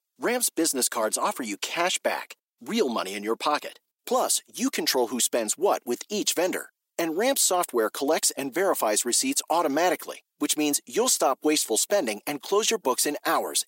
ramp's business cards offer you cash back real money in your pocket plus you control who spends what with each vendor and RAMP software collects and verifies receipts automatically, which means you'll stop wasteful spending and close your books in hours